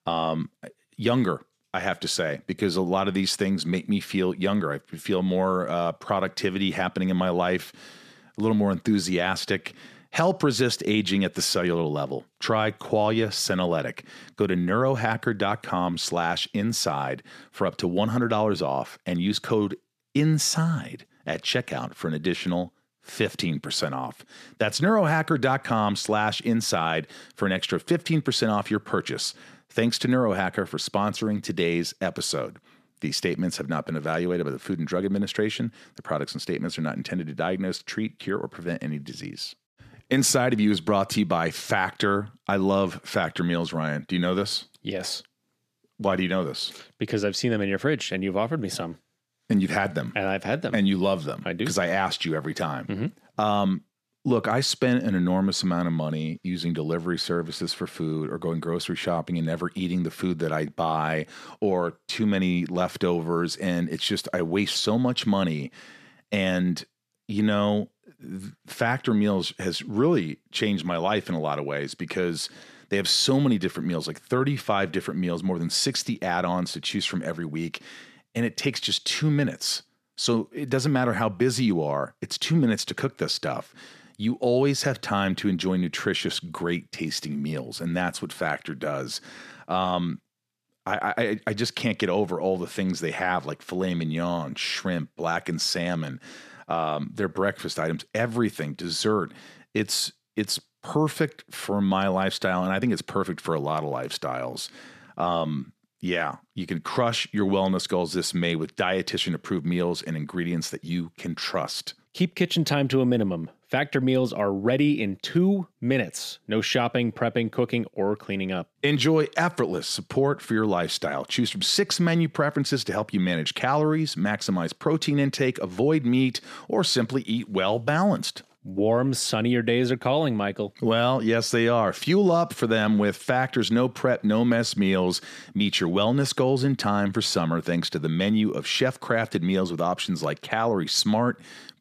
Um, younger. I have to say, because a lot of these things make me feel younger. I feel more uh, productivity happening in my life, a little more enthusiastic. Help resist aging at the cellular level. Try Qualia Senolytic. Go to neurohacker.com slash inside for up to $100 off and use code inside at checkout for an additional 15% off. That's neurohacker.com slash inside for an extra 15% off your purchase thanks to neurohacker for sponsoring today's episode these statements have not been evaluated by the food and drug administration the products and statements are not intended to diagnose treat cure or prevent any disease inside of you is brought to you by factor i love factor meals ryan do you know this yes why do you know this because i've seen them in your fridge and you've offered me some and you've had them and i've had them and you love them i do because i asked you every time mm-hmm. um, Look, I spent an enormous amount of money using delivery services for food or going grocery shopping and never eating the food that I buy or too many leftovers. And it's just, I waste so much money. And, you know, Factor Meals has really changed my life in a lot of ways because they have so many different meals like 35 different meals, more than 60 add ons to choose from every week. And it takes just two minutes. So it doesn't matter how busy you are, it's two minutes to cook this stuff. You always have time to enjoy nutritious, great tasting meals. And that's what Factor does. Um, I, I I just can't get over all the things they have like filet mignon, shrimp, blackened salmon, um, their breakfast items, everything, dessert. It's, it's perfect for my lifestyle. And I think it's perfect for a lot of lifestyles. Um, yeah, you can crush your wellness goals this May with dietitian approved meals and ingredients that you can trust. Keep kitchen time to a minimum. Factor meals are ready in two minutes. No shopping, prepping, cooking, or cleaning up. Enjoy effortless support for your lifestyle. Choose from six menu preferences to help you manage calories, maximize protein intake, avoid meat, or simply eat well balanced. Warm, sunnier days are calling, Michael. Well, yes, they are. Fuel up for them with Factors, no prep, no mess meals. Meet your wellness goals in time for summer thanks to the menu of chef crafted meals with options like Calorie Smart